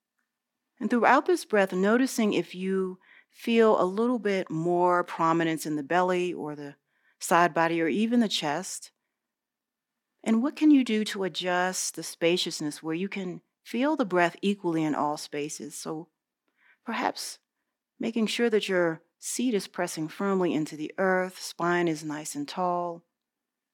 and throughout this breath noticing if you Feel a little bit more prominence in the belly or the side body or even the chest. And what can you do to adjust the spaciousness where you can feel the breath equally in all spaces? So perhaps making sure that your seat is pressing firmly into the earth, spine is nice and tall.